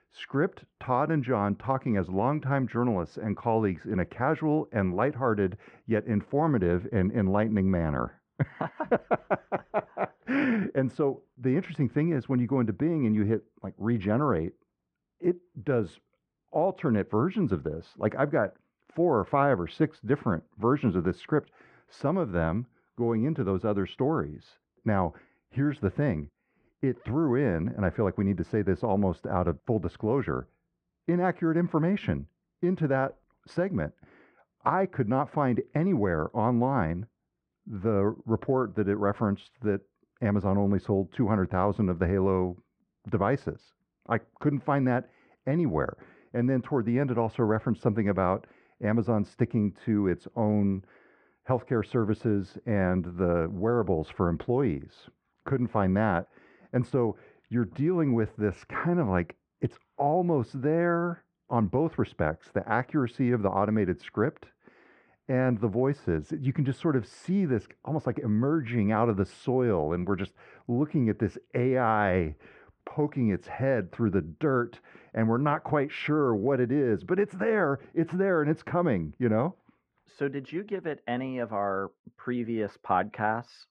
script Todd and John talking as longtime journalists and colleagues in a casual and lighthearted yet informative and enlightening manner And so the interesting thing is when you go into Bing and you hit like regenerate it does Alternate versions of this. Like I've got four or five or six different versions of this script, some of them going into those other stories. Now, here's the thing it threw in, and I feel like we need to say this almost out of full disclosure inaccurate information into that segment. I could not find anywhere online the report that it referenced that Amazon only sold 200,000 of the Halo devices. I couldn't find that anywhere. And then toward the end, it also referenced something about Amazon sticking to its own healthcare services and the wearables for employees. Couldn't find that. And so you're dealing with this kind of like it's almost there on both respects the accuracy of the automated script and the voices. You can just sort of see this almost like emerging out of the soil. And we're just looking at this AI poking its head through the dirt and we're not quite sure what it is but it's there it's there and it's coming you know so did you give it any of our previous podcasts